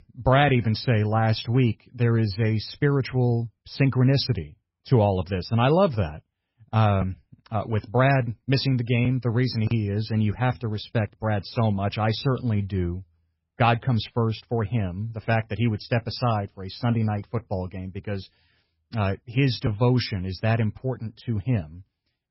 Brad even say last week, there is a spiritual synchronicity to all of this. And I love that. Um, uh, with Brad missing the game, the reason he is, and you have to respect Brad so much. I certainly do. God comes first for him. The fact that he would step aside for a Sunday night football game because uh, his devotion is that important to him.